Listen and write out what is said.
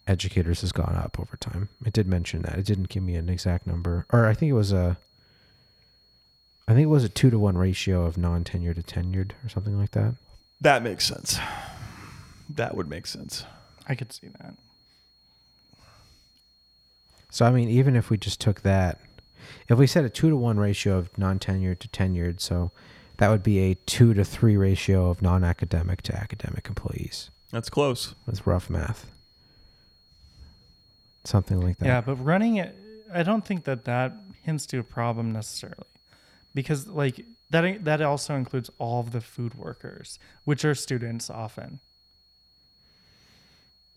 educators has gone up over time. I did mention that. It didn't give me an exact number. Or I think it was a I think it was a 2 to 1 ratio of non-tenure to tenured or something like that. That makes sense. That would make sense. I could see that. So, I mean, even if we just took that, if we said a two to one ratio of non tenured to tenured, so that would be a two to three ratio of non academic to academic employees. That's close. That's rough math. Something like that. Yeah, but running it, I don't think that that hints to a problem necessarily because, like, that, that also includes all of the food workers, which are students often.